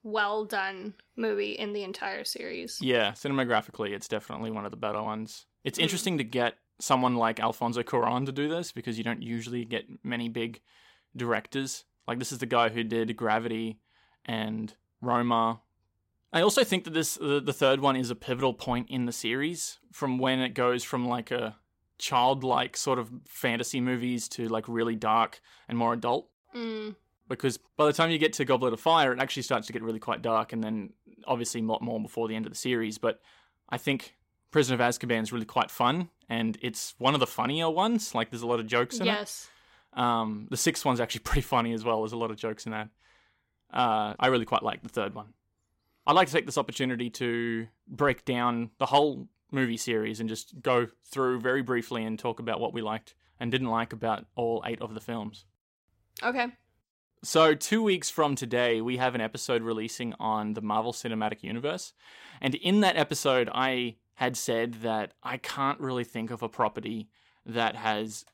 well done movie in the entire series. Yeah, cinematographically, it's definitely one of the better ones. It's mm-hmm. interesting to get someone like Alfonso Cuarón to do this because you don't usually get many big directors. Like this is the guy who did Gravity and Roma. I also think that this the third one is a pivotal point in the series, from when it goes from like a Childlike sort of fantasy movies to like really dark and more adult. Mm. Because by the time you get to Goblet of Fire, it actually starts to get really quite dark, and then obviously a lot more before the end of the series. But I think Prisoner of Azkaban is really quite fun, and it's one of the funnier ones. Like there's a lot of jokes in yes. it. Yes, um, the sixth one's actually pretty funny as well. There's a lot of jokes in that. Uh, I really quite like the third one. I'd like to take this opportunity to break down the whole. Movie series, and just go through very briefly and talk about what we liked and didn't like about all eight of the films. Okay. So, two weeks from today, we have an episode releasing on the Marvel Cinematic Universe. And in that episode, I had said that I can't really think of a property that has